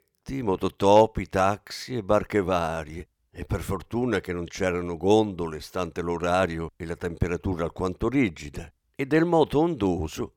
mototopi, taxi e barche varie, e per fortuna che non c'erano gondole stante l'orario e la temperatura alquanto rigida, e del moto ondoso